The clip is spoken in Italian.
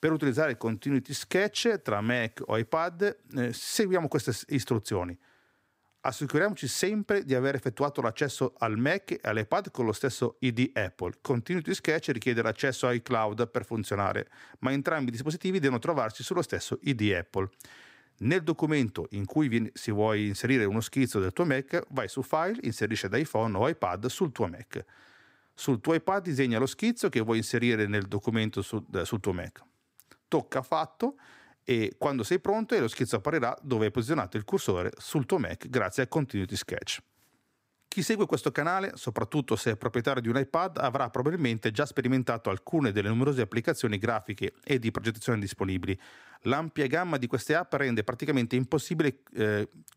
Per utilizzare Continuity Sketch tra Mac o iPad eh, seguiamo queste istruzioni. Assicuriamoci sempre di aver effettuato l'accesso al Mac e all'iPad con lo stesso ID Apple. Continuity Sketch richiede l'accesso a iCloud per funzionare, ma entrambi i dispositivi devono trovarci sullo stesso ID Apple. Nel documento in cui si vuole inserire uno schizzo del tuo Mac, vai su File, Inserisci da iPhone o iPad sul tuo Mac. Sul tuo iPad disegna lo schizzo che vuoi inserire nel documento sul tuo Mac. Tocca fatto e quando sei pronto lo schizzo apparirà dove hai posizionato il cursore sul tuo Mac grazie a Continuity Sketch. Chi segue questo canale, soprattutto se è proprietario di un iPad, avrà probabilmente già sperimentato alcune delle numerose applicazioni grafiche e di progettazione disponibili. L'ampia gamma di queste app rende praticamente impossibile eh,